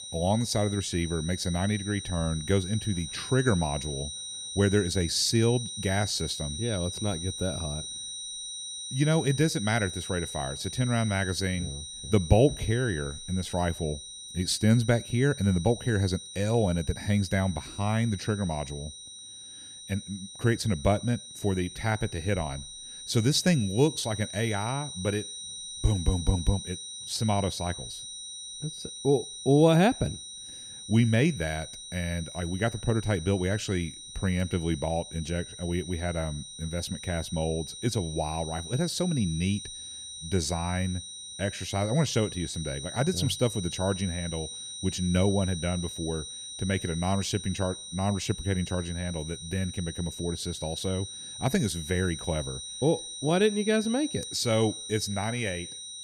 along the side of the receiver, makes a 90 degree turn, goes into the trigger module where there is a sealed gas system. Yeah, let's not get that hot. You know, it doesn't matter at this rate of fire. It's a 10 round magazine. Oh, okay. The bolt carrier in this rifle. It extends back here and then the bolt here has an L in it that hangs down behind the trigger module and creates an abutment for the tap it to hit on so this thing looks like an AI but it boom boom boom boom it some cycles. that's well what happened we made that and we got the prototype built we actually preemptively bought inject we had um investment cast molds it's a wild rifle it has so many neat design exercise i want to show it to you someday like i did some yeah. stuff with the charging handle which no one had done before to make it a non-reciprocating, char- non-reciprocating charging handle that then can become a ford assist also i think it's very clever well why didn't you guys make it so it's 98